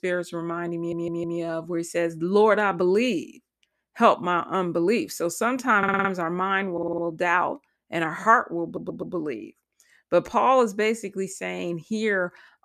reminding me of, where he says, Lord, I believe, help my unbelief. So sometimes our mind will doubt and our heart will believe. But Paul is basically saying here